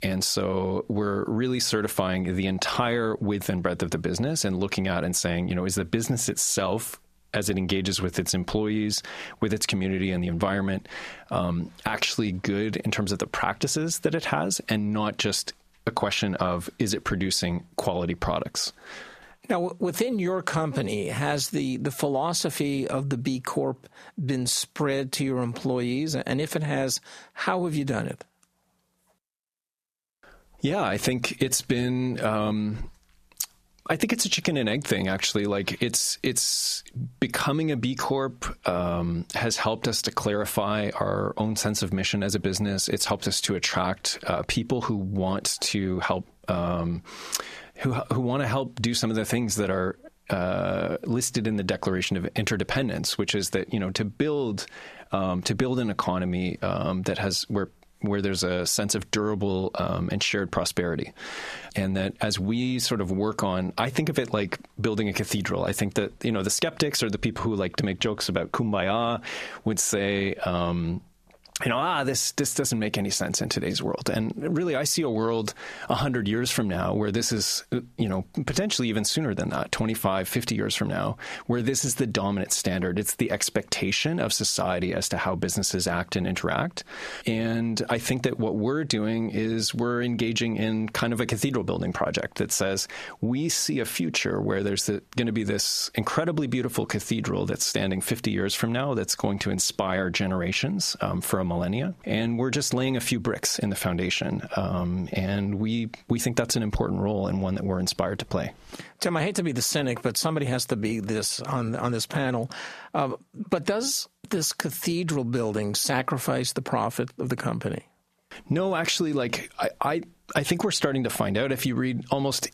and so we're really certifying the entire width and breadth of the business, and looking at and saying, you know, is the business itself, as it engages with its employees, with its community and the environment, um, actually good in terms of the practices that it has, and not just a question of is it producing quality products? Now, within your company, has the, the philosophy of the B Corp been spread to your employees? And if it has, how have you done it? Yeah, I think it's been. Um, I think it's a chicken and egg thing, actually. Like, it's it's becoming a B Corp um, has helped us to clarify our own sense of mission as a business. It's helped us to attract uh, people who want to help, um, who who want to help do some of the things that are uh, listed in the Declaration of Interdependence, which is that you know to build um, to build an economy um, that has where where there's a sense of durable um, and shared prosperity. And that as we sort of work on, I think of it like building a cathedral. I think that you know the skeptics or the people who like to make jokes about kumbaya would say, um, you know, ah, this this doesn't make any sense in today's world. And really, I see a world hundred years from now where this is you know potentially even sooner than that 25 50 years from now where this is the dominant standard it's the expectation of society as to how businesses act and interact and I think that what we're doing is we're engaging in kind of a cathedral building project that says we see a future where there's the, going to be this incredibly beautiful cathedral that's standing 50 years from now that's going to inspire generations um, for a millennia and we're just laying a few bricks in the foundation um, and we we think that's an important role and one that we're inspired to play. Tim, I hate to be the cynic, but somebody has to be this on, on this panel. Uh, but does this cathedral building sacrifice the profit of the company? No, actually. Like I, I, I think we're starting to find out. If you read almost